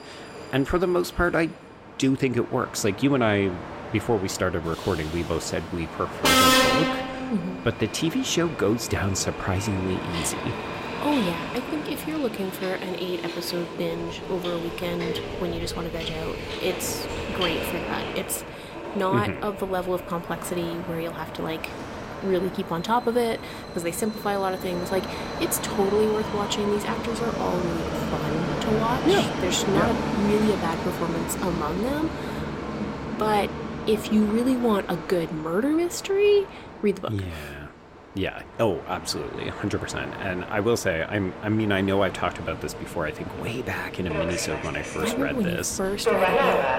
And for the most part I do think it works. Like you and I before we started recording, we both said we prefer the book, mm-hmm. but the TV show goes down surprisingly easy. Oh yeah, I think if you're looking for an eight episode binge over a weekend when you just want to veg out, it's great for that. It's not mm-hmm. of the level of complexity where you'll have to like really keep on top of it because they simplify a lot of things like it's totally worth watching these actors are all really fun to watch yeah. there's not yeah. a really a bad performance among them but if you really want a good murder mystery read the book yeah yeah oh absolutely 100% and i will say i'm i mean i know i talked about this before i think way back in a minisode when i first I read when this when you first read it yeah